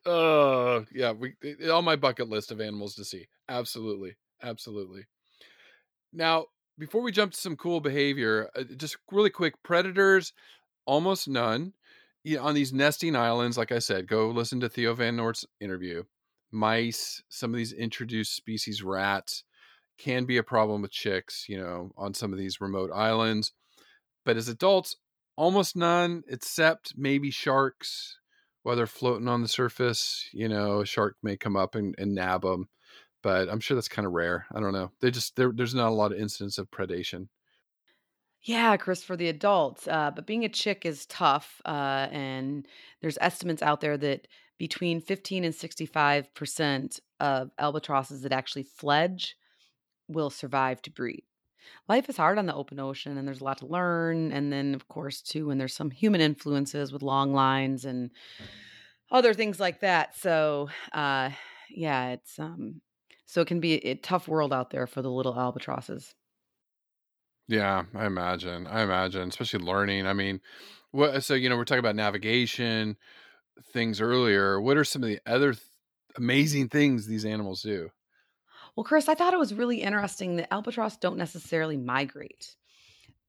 uh yeah we all my bucket list of animals to see absolutely absolutely now before we jump to some cool behavior uh, just really quick predators almost none you know, on these nesting islands like i said go listen to theo van Nort's interview mice some of these introduced species rats can be a problem with chicks you know on some of these remote islands but as adults almost none except maybe sharks while they're floating on the surface you know a shark may come up and, and nab them but i'm sure that's kind of rare i don't know they just they're, there's not a lot of incidents of predation yeah chris for the adults uh, but being a chick is tough uh, and there's estimates out there that between 15 and 65 percent of albatrosses that actually fledge will survive to breed Life is hard on the open ocean and there's a lot to learn. And then, of course, too, when there's some human influences with long lines and other things like that. So, uh, yeah, it's um, so it can be a tough world out there for the little albatrosses. Yeah, I imagine. I imagine, especially learning. I mean, what, so, you know, we're talking about navigation things earlier. What are some of the other th- amazing things these animals do? Well, Chris, I thought it was really interesting that albatross don't necessarily migrate,